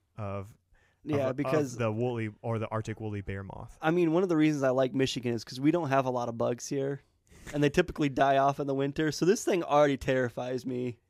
of yeah of, because of the woolly or the arctic woolly bear moth i mean one of the reasons i like michigan is because we don't have a lot of bugs here and they typically die off in the winter so this thing already terrifies me